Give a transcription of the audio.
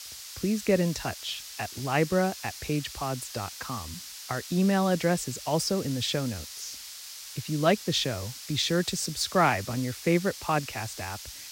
please get in touch at libra at pagepods.com. Our email address is also in the show notes. If you like the show, be sure to subscribe on your favorite podcast app